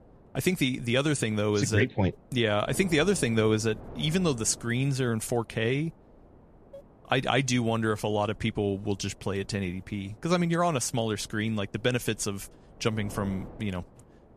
I think the the other thing though it's is a great that, point yeah I think the other thing though is that even though the screens are in 4k i i do wonder if a lot of people will just play at 1080p because I mean you're on a smaller screen like the benefits of jumping from you know